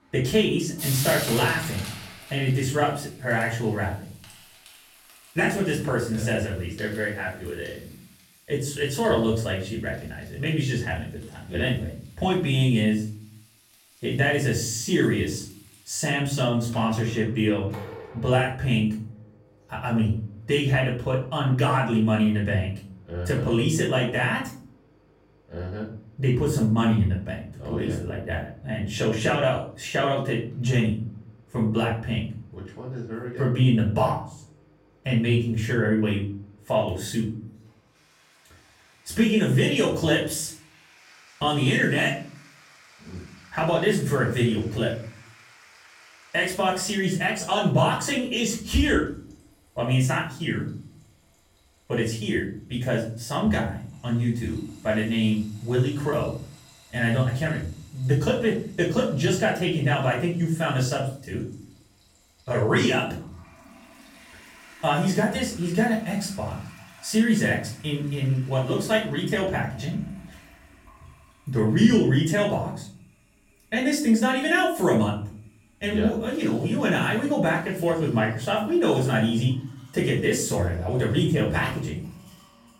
the case and starts laughing. And it disrupts her actual rapping. That's what this person yeah. says, at least. They're very happy with it. And it's it sort of looks like she recognizes it. Maybe she's just having a good time. But yeah. anyway, point being is. It, that is a serious Samsung sponsorship deal. Blackpink, I, I mean, they had to put ungodly money in the bank uh-huh. to police it like that. Uh-huh. They put some money in the bank to police oh, yeah. it like that. And so, shout out, shout out to Jenny from Blackpink. Which one is her again? For being the boss and making sure everybody follows suit. Speaking of video clips on the internet. Mm how about this for a video clip xbox series x unboxing is here well, i mean it's not here but it's here because some guy on youtube by the name Willie crow and i don't i can't remember the clip the clip just got taken down but i think you found a substitute a re-up uh, he's got this he's got an xbox series x in in what looks like retail packaging the real retail box and this thing's not even out for a month. And yeah. we, uh, you know, you and I, we go back and forth with Microsoft. We know it's not easy to get this sorted out with the retail packaging.